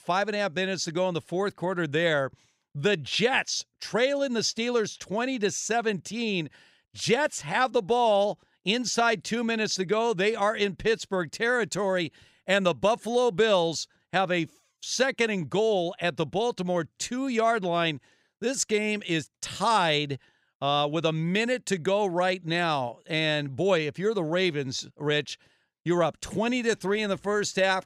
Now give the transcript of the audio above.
five and a half minutes to go in the fourth quarter there the jets trailing the steelers 20 to 17 jets have the ball inside two minutes to go they are in pittsburgh territory and the buffalo bills have a second and goal at the baltimore two yard line this game is tied uh, with a minute to go right now. And boy, if you're the Ravens, Rich, you're up twenty to three in the first half,